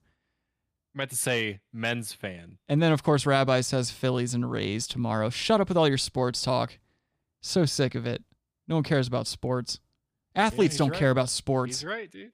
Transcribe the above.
I meant to say men's fan. And then, of course, Rabbi says Phillies and Rays tomorrow. Shut up with all your sports talk. So sick of it. No one cares about sports. Athletes yeah, don't right. care about sports. He's right,